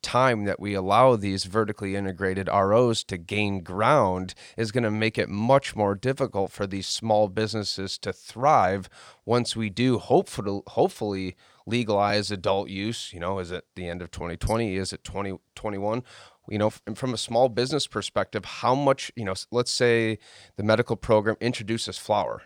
time that we allow these vertically integrated ROs to gain ground is going to make it much more difficult for these small businesses to thrive once we do hopefully hopefully legalize adult use. You know, is it the end of 2020? Is it 2021? You know, from a small business perspective, how much, you know, let's say the medical program introduces flour.